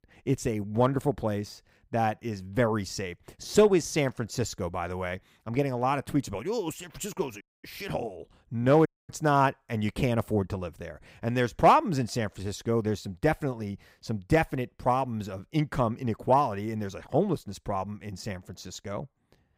It's a wonderful place that is very safe. So is San Francisco, by the way. I'm getting a lot of tweets about, oh, San Francisco's a shithole. No, it's not, and you can't afford to live there. And there's problems in San Francisco. There's some definitely some definite problems of income inequality, and there's a homelessness problem in San Francisco.